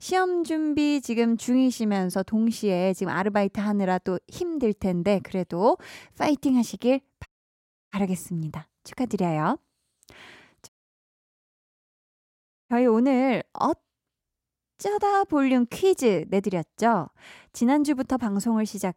시험 준비 지금 중이시면서 동시에 지금 아르바이트 하느라 또 힘들 텐데, 그래도 파이팅 하시길 바라겠습니다. 축하드려요. 저희 오늘 어떤 짜다 볼륨 퀴즈 내드렸죠. 지난주부터 방송을